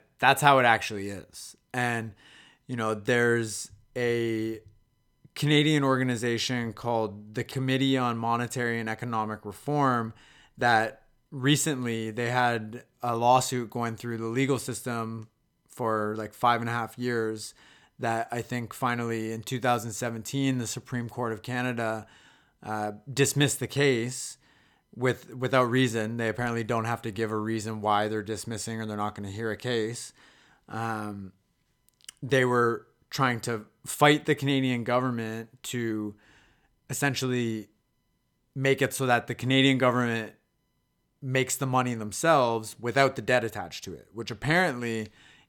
that's how it actually is and you know there's a Canadian organization called the Committee on monetary and economic reform that recently they had a lawsuit going through the legal system for like five and a half years that I think finally in 2017 the Supreme Court of Canada uh, dismissed the case with without reason they apparently don't have to give a reason why they're dismissing or they're not going to hear a case um, they were trying to fight the Canadian government to essentially make it so that the Canadian government makes the money themselves without the debt attached to it, which apparently